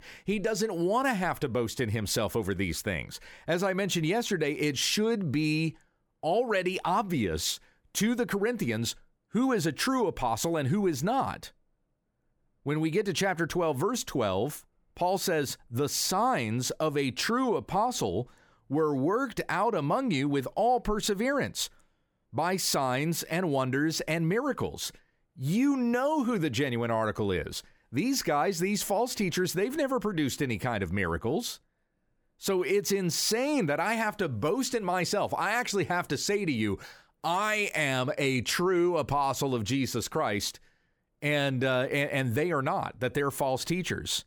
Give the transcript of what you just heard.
He doesn't want to have to boast in himself over these things. As I mentioned yesterday, it should be already obvious to the Corinthians who is a true apostle and who is not. When we get to chapter 12, verse 12, Paul says, The signs of a true apostle were worked out among you with all perseverance. By signs and wonders and miracles. You know who the genuine article is. These guys, these false teachers, they've never produced any kind of miracles. So it's insane that I have to boast in myself. I actually have to say to you, I am a true apostle of Jesus Christ, and, uh, and they are not, that they're false teachers.